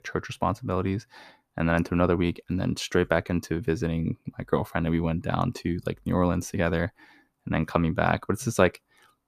church responsibilities, and then into another week, and then straight back into visiting my girlfriend, and we went down to like New Orleans together, and then coming back. But it's just like